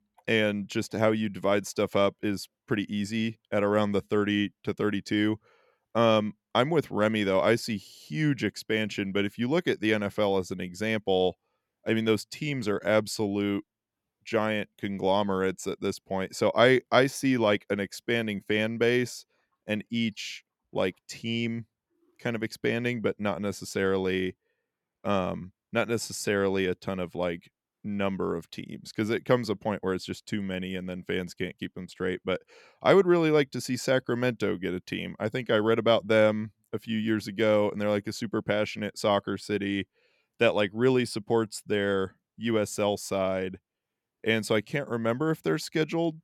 and just how you divide stuff up is pretty easy at around the 30 to 32. Um, I'm with Remy, though. I see huge expansion. But if you look at the NFL as an example, I mean, those teams are absolute giant conglomerates at this point. So I I see like an expanding fan base and each like team kind of expanding but not necessarily um not necessarily a ton of like number of teams cuz it comes a point where it's just too many and then fans can't keep them straight but I would really like to see Sacramento get a team. I think I read about them a few years ago and they're like a super passionate soccer city that like really supports their USL side and so i can't remember if they're scheduled